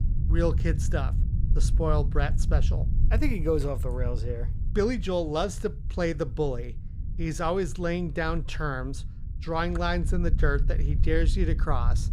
Real kid stuff. The spoiled brat special. I think he goes off the rails here. Billy Joel loves to play the bully. He's always laying down terms, drawing lines in the dirt that he dares you to cross,